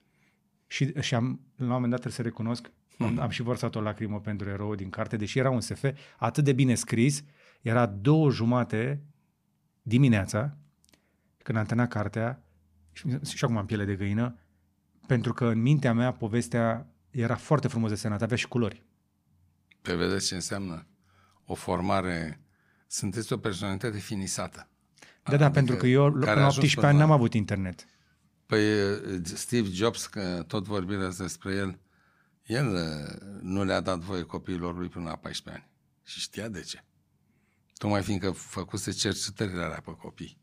Și, și am, la un moment dat trebuie să recunosc, da. am și vărsat o lacrimă pentru erou din carte, deși era un SF atât de bine scris. Era două jumate dimineața când am cartea. Și, și acum am piele de găină. Pentru că în mintea mea povestea era foarte frumos desenată. Avea și culori. Pe vedeți ce înseamnă? o formare, sunteți o personalitate finisată. Da, da, a, pentru de, că eu la 18 ani n-am avut internet. Păi Steve Jobs, că tot vorbirea despre el, el nu le-a dat voie copiilor lui până la 14 ani. Și știa de ce. Tocmai fiindcă făcuse cercetările la pe copii.